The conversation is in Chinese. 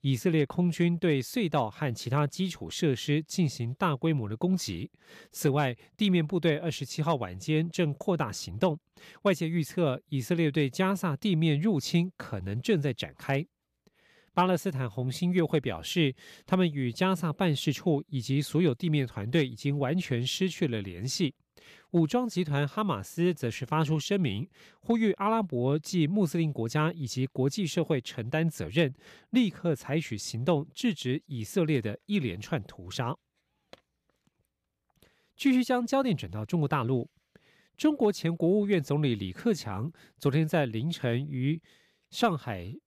以色列空军对隧道和其他基础设施进行大规模的攻击。此外，地面部队二十七号晚间正扩大行动。外界预测，以色列对加萨地面入侵可能正在展开。巴勒斯坦红新月会表示，他们与加萨办事处以及所有地面团队已经完全失去了联系。武装集团哈马斯则是发出声明，呼吁阿拉伯及穆斯林国家以及国际社会承担责任，立刻采取行动制止以色列的一连串屠杀。继续将焦点转到中国大陆，中国前国务院总理李克强昨天在凌晨于上海。